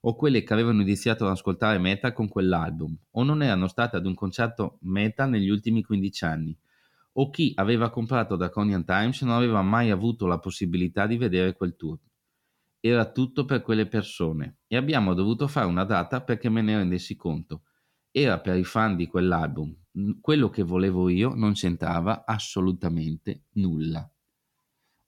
o quelle che avevano iniziato ad ascoltare meta con quell'album, o non erano state ad un concerto meta negli ultimi 15 anni, o chi aveva comprato da Times e non aveva mai avuto la possibilità di vedere quel tour era tutto per quelle persone e abbiamo dovuto fare una data perché me ne rendessi conto era per i fan di quell'album quello che volevo io non c'entrava assolutamente nulla